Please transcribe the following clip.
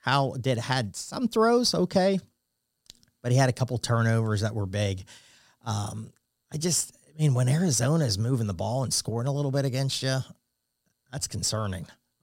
how did had some throws okay but he had a couple turnovers that were big um, i just i mean when arizona is moving the ball and scoring a little bit against you that's concerning